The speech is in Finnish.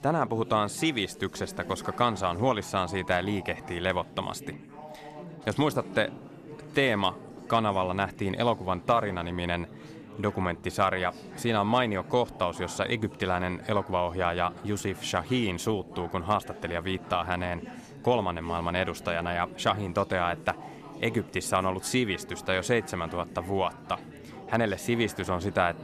Tänään puhutaan sivistyksestä, koska kansa on huolissaan siitä ja liikehtii levottomasti. Jos muistatte, teema kanavalla nähtiin elokuvan tarina niminen dokumenttisarja. Siinä on mainio kohtaus, jossa egyptiläinen elokuvaohjaaja Yusif Shahin suuttuu, kun haastattelija viittaa häneen kolmannen maailman edustajana. Ja Shahin toteaa, että Egyptissä on ollut sivistystä jo 7000 vuotta. Hänelle sivistys on sitä,